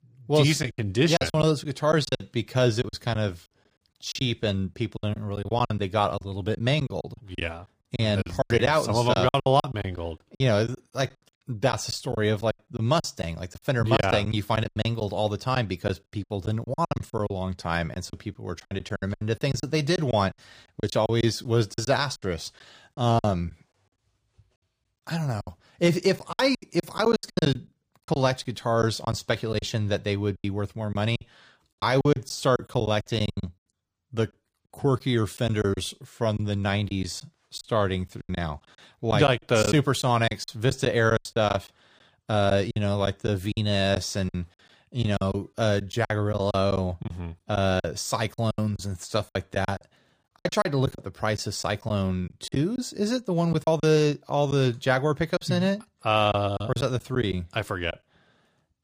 well, decent condition. Yeah, it's one of those guitars that because it was kind of cheap and people didn't really want them, they got a little bit mangled. Yeah, and is, parted they, out. Some and of stuff. them got a lot mangled. You know, like that's the story of like the Mustang, like the Fender Mustang. Yeah. You find it mangled all the time because people didn't want them for a long time, and so people were trying to turn them into things that they did want, which always was disastrous. Um, I don't know if, if I, if I was going to collect guitars on speculation that they would be worth more money, I would start collecting the quirkier fenders from the nineties starting through now, like, like the supersonics Vista era stuff, uh, you know, like the Venus and, you know, uh, Jaggerillo, mm-hmm. uh, cyclones and stuff like that. I tried to look up the price of Cyclone Twos, is it the one with all the all the Jaguar pickups in it? Uh, or is that the three? I forget.